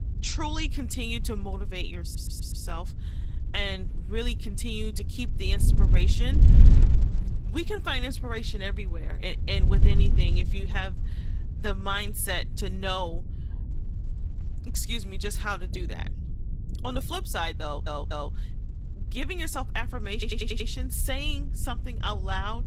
truly continue to motivate yourself and really continue to keep the inspiration. We can find inspiration everywhere and, and with anything if you have the mindset to know, excuse me, just how to do that. On the flip side, though, Giving yourself affirmation, saying something out loud